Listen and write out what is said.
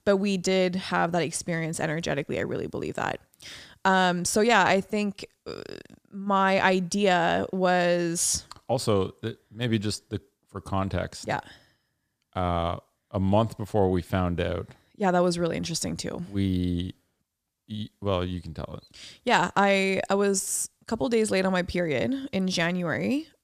but we did have that experience energetically i really believe that um so yeah i think my idea was also maybe just the, for context yeah uh, a month before we found out yeah that was really interesting too we well you can tell it. yeah i i was a couple of days late on my period in january